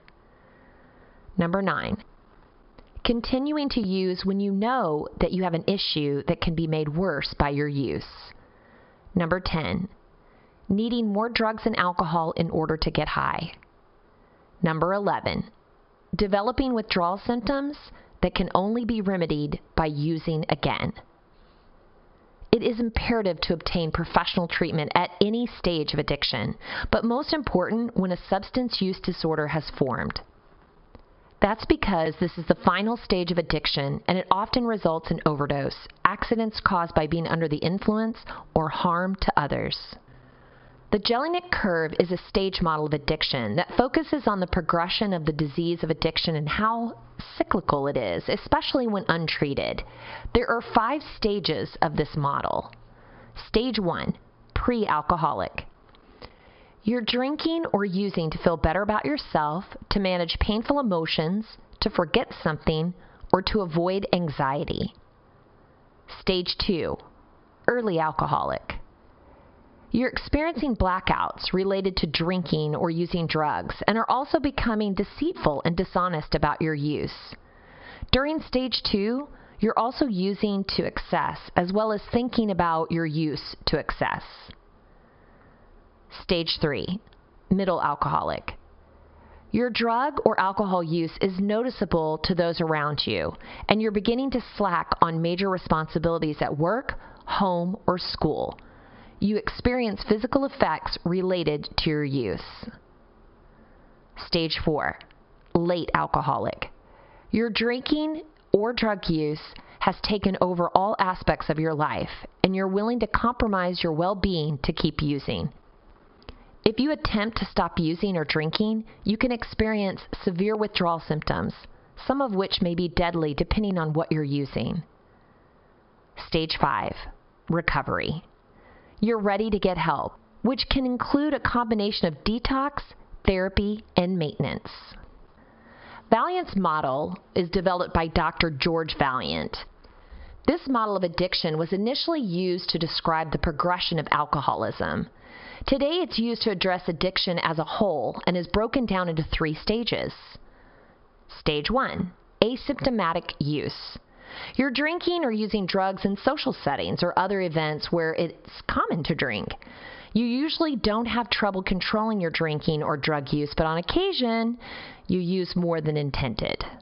Number nine, continuing to use when you know that you have an issue that can be made worse by your use. Number 10, needing more drugs and alcohol in order to get high. Number 11, developing withdrawal symptoms that can only be remedied by using again. It is imperative to obtain professional treatment at any stage of addiction, but most important when a substance use disorder has formed. That's because this is the final stage of addiction and it often results in overdose, accidents caused by being under the influence, or harm to others the jellinek curve is a stage model of addiction that focuses on the progression of the disease of addiction and how cyclical it is especially when untreated there are five stages of this model stage one pre-alcoholic. you're drinking or using to feel better about yourself to manage painful emotions to forget something or to avoid anxiety stage two early alcoholic you're experiencing blackouts related to drinking or using drugs and are also becoming deceitful and dishonest about your use during stage 2 you're also using to excess as well as thinking about your use to excess stage 3 middle alcoholic your drug or alcohol use is noticeable to those around you and you're beginning to slack on major responsibilities at work Home or school. You experience physical effects related to your use. Stage four, late alcoholic. Your drinking or drug use has taken over all aspects of your life, and you're willing to compromise your well being to keep using. If you attempt to stop using or drinking, you can experience severe withdrawal symptoms, some of which may be deadly depending on what you're using. Stage five, Recovery. You're ready to get help, which can include a combination of detox, therapy, and maintenance. Valiant's model is developed by Dr. George Valiant. This model of addiction was initially used to describe the progression of alcoholism. Today, it's used to address addiction as a whole and is broken down into three stages. Stage one, asymptomatic use. You're drinking or using drugs in social settings or other events where it's common to drink. You usually don't have trouble controlling your drinking or drug use, but on occasion, you use more than intended.